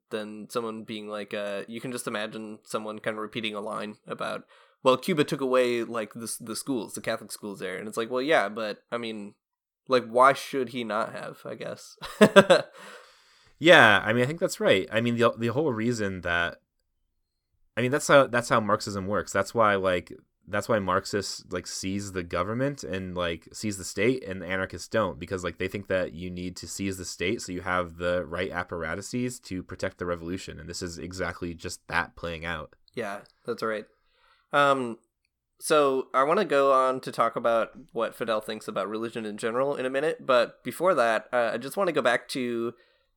than someone being like uh you can just imagine someone kind of repeating a line about well Cuba took away like the, the schools the Catholic schools there, and it's like, well yeah, but I mean like, why should he not have, I guess? yeah, I mean, I think that's right. I mean, the, the whole reason that, I mean, that's how, that's how Marxism works. That's why, like, that's why Marxists, like, seize the government and, like, seize the state, and the anarchists don't, because, like, they think that you need to seize the state so you have the right apparatuses to protect the revolution, and this is exactly just that playing out. Yeah, that's right. Um, so, I want to go on to talk about what Fidel thinks about religion in general in a minute, but before that, uh, I just want to go back to